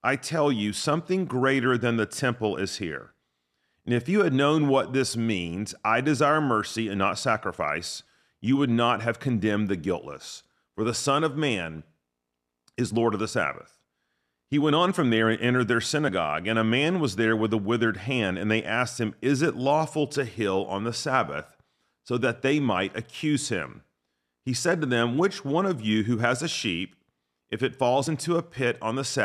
I tell you, something greater than the temple is here. And if you had known what this means, I desire mercy and not sacrifice, you would not have condemned the guiltless. For the Son of Man is Lord of the Sabbath. He went on from there and entered their synagogue, and a man was there with a withered hand, and they asked him, Is it lawful to heal on the Sabbath? So that they might accuse him. He said to them, Which one of you who has a sheep, if it falls into a pit on the